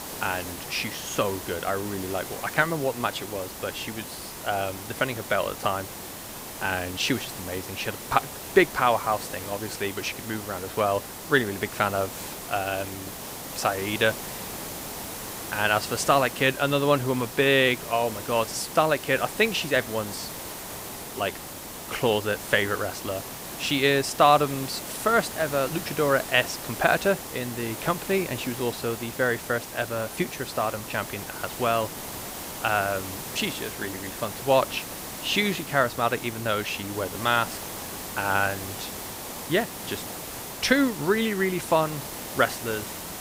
and she's so good i really like what i can't remember what match it was but she was um defending her belt at the time and she was just amazing she had a pa- big powerhouse thing obviously but she could move around as well really really big fan of um saida and as for starlight kid another one who i'm a big oh my god starlight kid i think she's everyone's like closet favorite wrestler she is stardom's first ever luchadora s competitor in the company and she was also the very first ever future stardom champion as well um, she's just really really fun to watch she's hugely charismatic even though she wears a mask and yeah just two really really fun wrestlers